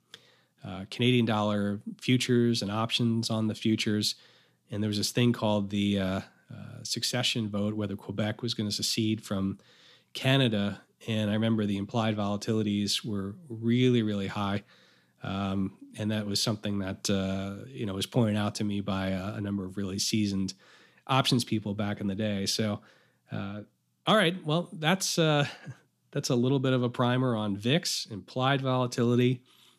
Canadian dollar futures and options on the futures. And there was this thing called the uh, uh, succession vote, whether Quebec was going to secede from Canada. And I remember the implied volatilities were really, really high. Um, and that was something that uh, you know, was pointed out to me by a, a number of really seasoned options people back in the day. So, uh, all right, well, that's, uh, that's a little bit of a primer on VIX implied volatility